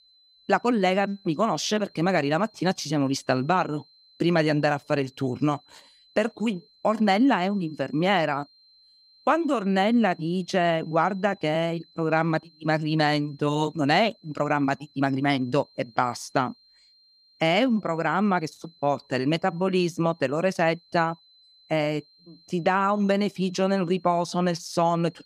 la collega mi conosce perché magari la mattina ci siamo viste al bar prima di andare a fare il turno, per cui Ornella è un'infermiera. Quando Ornella dice guarda che il programma di dimagrimento non è un programma di dimagrimento e basta, è un programma che supporta il metabolismo, te lo resetta, e ti dà un beneficio nel riposo, nel sonno e